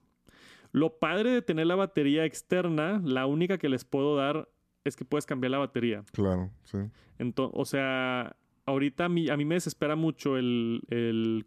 Lo padre de tener la batería externa, la única que les puedo dar es que puedes cambiar la batería. Claro. Sí. Entonces, o sea, ahorita a mí, a mí me desespera mucho el, el